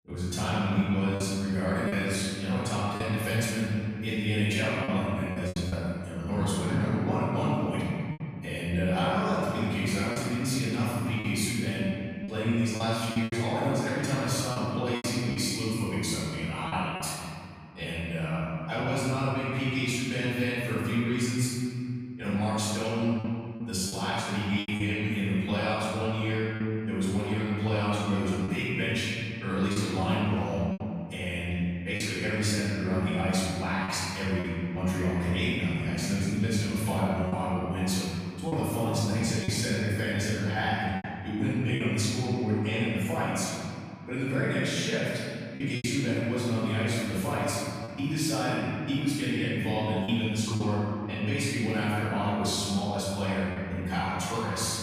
there was a time when he was regarded as you know a top ten defenseman in the NHL, and well, and, and as uh, you know, a Norris winner, number one at one point. And uh, I don't know that to be the case. I honestly didn't see enough of PK Subban. Playing in these last few years. All I know is every time I saw him play, he seemed to be slew footing somebody in a highlight. And um, I was not a big PK Subban fan for a few reasons. You know, Mark Stone, the slash that he gave him in the playoffs one year. There was one year in the playoffs where there was a big bench or at least a line brawl, and basically every senator on the ice waxed every. Montreal Canadian on the ice, and it was in the midst of a five-one Ottawa win. So it's one of the funnest nights any Senator fan has ever had. You win big on the scoreboard and in the fights, but in the very next shift, PK Subban, who wasn't on the ice for the fights, he decided he was going to get involved and even the score, and basically went after Ottawa's smallest player in Kyle Turris.